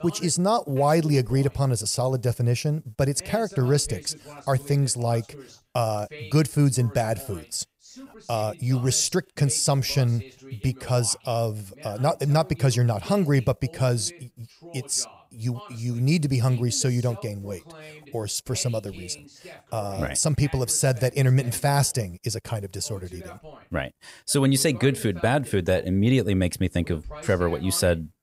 which is not widely agreed upon as a solid definition. But its characteristics are things like uh, good foods and bad foods. Uh, you restrict consumption because of uh, not not because you're not hungry, but because it's you you need to be hungry so you don't gain weight. Or for some other reason, uh, right. some people have said that intermittent fasting is a kind of disordered eating. Right. So when you say good food, bad food, that immediately makes me think of Trevor. What you said,